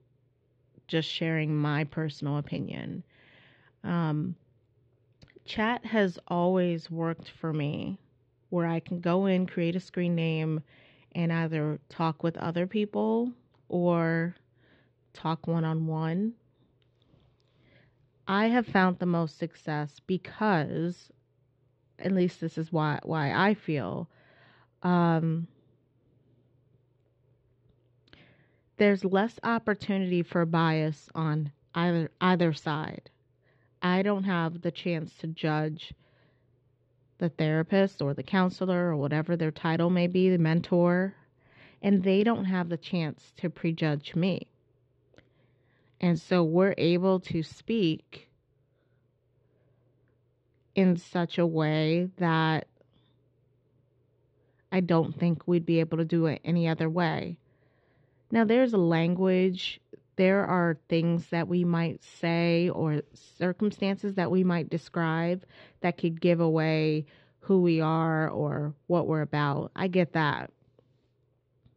just sharing my personal opinion, um, chat has always worked for me where I can go in create a screen name and either talk with other people or talk one on one. I have found the most success because at least this is why why I feel um There's less opportunity for bias on either either side. I don't have the chance to judge the therapist or the counselor or whatever their title may be, the mentor, and they don't have the chance to prejudge me. And so we're able to speak in such a way that I don't think we'd be able to do it any other way. Now, there's a language. There are things that we might say or circumstances that we might describe that could give away who we are or what we're about. I get that.